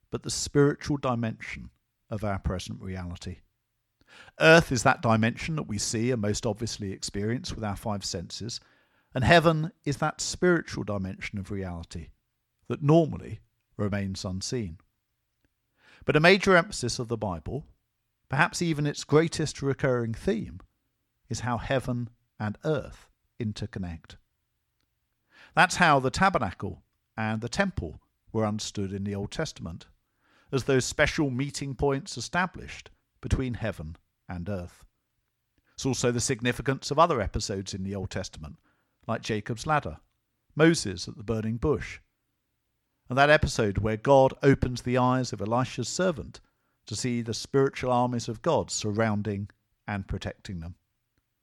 but the spiritual dimension of our present reality. Earth is that dimension that we see and most obviously experience with our five senses, and heaven is that spiritual dimension of reality that normally remains unseen. But a major emphasis of the Bible, perhaps even its greatest recurring theme, is how heaven and earth interconnect. That's how the tabernacle and the temple were understood in the Old Testament, as those special meeting points established between heaven and earth. It's also the significance of other episodes in the Old Testament, like Jacob's ladder, Moses at the burning bush. And that episode where God opens the eyes of Elisha's servant to see the spiritual armies of God surrounding and protecting them.